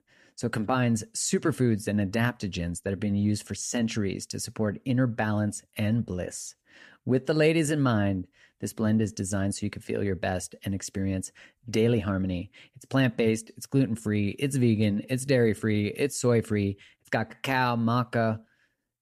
so it combines superfoods and adaptogens that have been used for centuries to support inner balance and bliss with the ladies in mind, this blend is designed so you can feel your best and experience daily harmony. It's plant-based, it's gluten-free, it's vegan, it's dairy-free, it's soy-free. It's got cacao, maca,